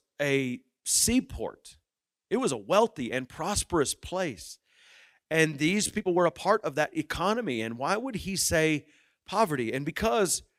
a seaport it was a wealthy and prosperous place and these people were a part of that economy and why would he say poverty and because